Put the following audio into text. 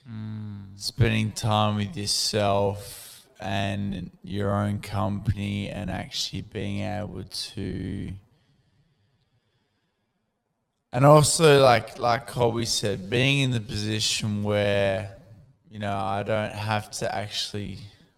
spending time with yourself and your own company and actually being able to and also like like hobby said being in the position where you know i don't have to actually